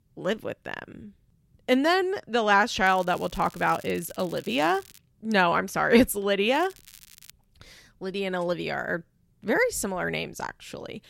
live with them. And then the last child that we'll talk about is Olivia. No, I'm sorry. It's Lydia. Lydia and Olivia are very similar names, actually.